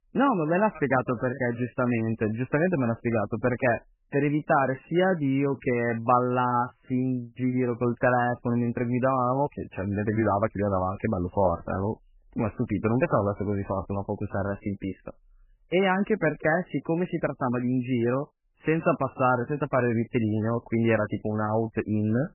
no, ma me l'ha spiegato il sì. perché giustamente giustamente me l'ha spiegato perché per evitare sia di io che ballassi in giro col telefono mentre guidavo, che, cioè mentre guidava, che lui andava anche bello forte, no? Eh, mi ha stupito, non pensavo di essere così forte. Una Focus RS in pista e anche perché, siccome si trattava di un giro senza passare, senza fare il rittilineo, quindi era tipo un out-in,